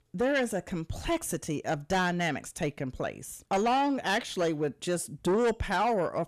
there is a complexity of dynamics taking place, along actually with just dual power